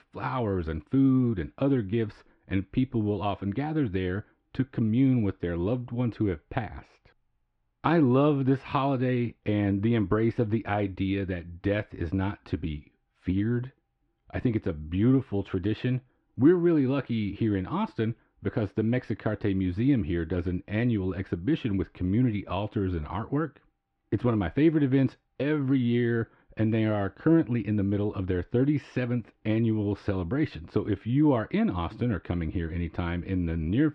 flowers and food and other gifts, and people will often gather there to commune with their loved ones who have passed. i love this holiday and the embrace of the idea that death is not to be feared. i think it's a beautiful tradition. We're really lucky here in Austin because the Mexicarte Museum here does an annual exhibition with community altars and artwork. It's one of my favorite events every year, and they are currently in the middle of their 37th annual celebration. So if you are in Austin or coming here anytime in the near